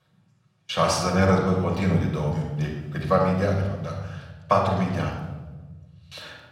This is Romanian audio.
Și astăzi avem război continuu de, două, de câteva mii de ani, de fapt, da? Patru mii de ani.